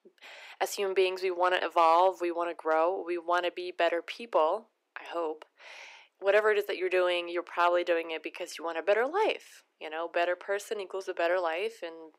As human beings, we want to evolve, we want to grow, we want to be better people, I hope. Whatever it is that you're doing, you're probably doing it because you want a better life. You know, better person equals a better life, and